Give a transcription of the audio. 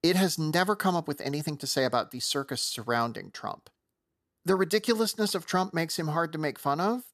it has never come up with anything to say about the circus surrounding trump. the ridiculousness of trump makes him hard to make fun of,